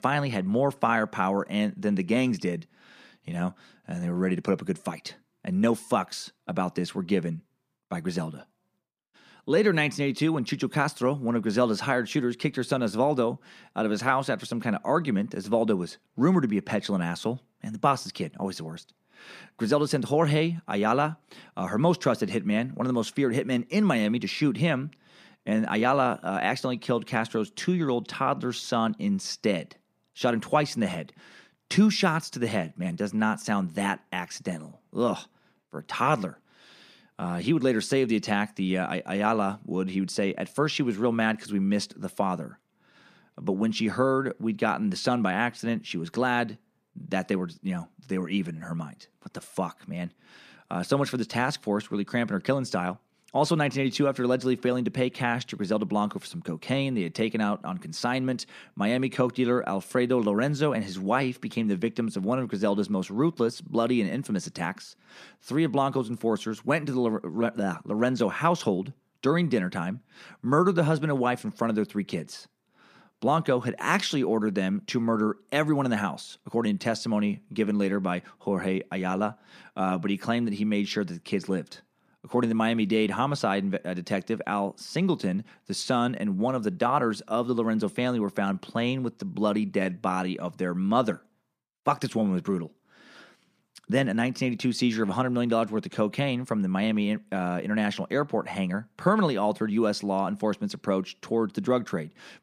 finally had more firepower and, than the gangs did, you know, and they were ready to put up a good fight. And no fucks about this were given by Griselda. Later in 1982, when Chucho Castro, one of Griselda's hired shooters, kicked her son Osvaldo out of his house after some kind of argument, Osvaldo was rumored to be a petulant asshole and the boss's kid, always the worst. Griselda sent Jorge Ayala, uh, her most trusted hitman, one of the most feared hitmen in Miami, to shoot him, and Ayala uh, accidentally killed Castro's two-year-old toddler son instead. Shot him twice in the head, two shots to the head. Man, does not sound that accidental. Ugh, for a toddler. Uh, he would later save the attack. The uh, Ayala would he would say at first she was real mad because we missed the father, but when she heard we'd gotten the son by accident, she was glad. That they were, you know, they were even in her mind. What the fuck, man? Uh, so much for the task force, really cramping her killing style. Also, 1982, after allegedly failing to pay cash to Griselda Blanco for some cocaine they had taken out on consignment, Miami coke dealer Alfredo Lorenzo and his wife became the victims of one of Griselda's most ruthless, bloody, and infamous attacks. Three of Blanco's enforcers went into the Lorenzo household during dinnertime, murdered the husband and wife in front of their three kids. Blanco had actually ordered them to murder everyone in the house, according to testimony given later by Jorge Ayala. Uh, but he claimed that he made sure that the kids lived. According to Miami Dade homicide detective Al Singleton, the son and one of the daughters of the Lorenzo family were found playing with the bloody dead body of their mother. Fuck, this woman was brutal. Then, a 1982 seizure of $100 million worth of cocaine from the Miami uh, International Airport hangar permanently altered U.S. law enforcement's approach towards the drug trade,